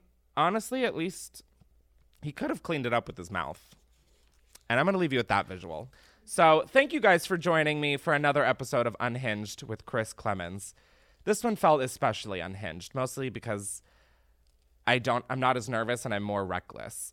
honestly at least he could have cleaned it up with his mouth and i'm gonna leave you with that visual so thank you guys for joining me for another episode of unhinged with chris clemens this one felt especially unhinged mostly because I don't I'm not as nervous and I'm more reckless.